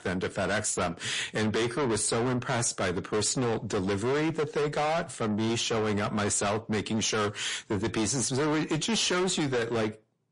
then to FedEx them. And Baker was so impressed by the personal delivery that they got from me showing up myself, making sure that the pieces. So it just shows you that, like,